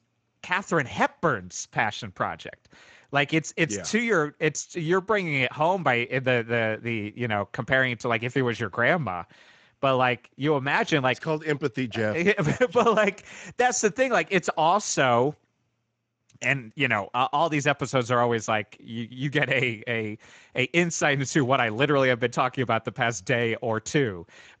Catherine Hepburn's passion project, like it's it's yeah. to your it's you're bringing it home by the the the you know comparing it to like if it was your grandma, but like you imagine like it's called empathy, Jeff. but like that's the thing, like it's also. And you know, uh, all these episodes are always like you—you you get a, a a insight into what I literally have been talking about the past day or two.